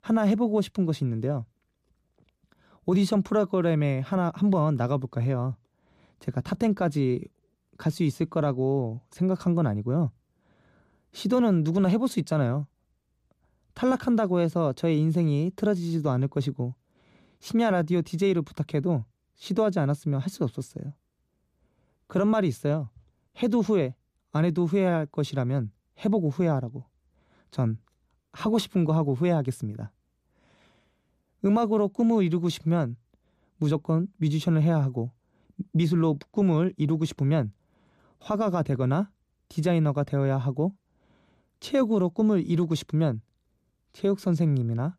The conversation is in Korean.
하나 해보고 싶은 것이 있는데요. 오디션 프로그램에 하나 한번 나가볼까 해요. 제가 타텐까지 갈수 있을 거라고 생각한 건 아니고요. 시도는 누구나 해볼 수 있잖아요. 탈락한다고 해서 저의 인생이 틀어지지도 않을 것이고, 심야 라디오 d j 를 부탁해도 시도하지 않았으면 할수 없었어요. 그런 말이 있어요. 해도 후회, 안 해도 후회할 것이라면 해보고 후회하라고. 전. 하고 싶은 거 하고 후회하겠습니다. 음악으로 꿈을 이루고 싶으면 무조건 뮤지션을 해야 하고 미술로 꿈을 이루고 싶으면 화가가 되거나 디자이너가 되어야 하고 체육으로 꿈을 이루고 싶으면 체육선생님이나